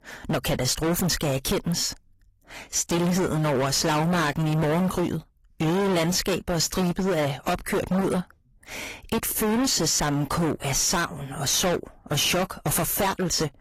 når katastrofen skal erkendes. Stilheden over slagmarken i morgengryet. Øde landskaber stribet af opkørt mudder. Et følelsesammenkog af savn og sorg og chok og forfærdelse,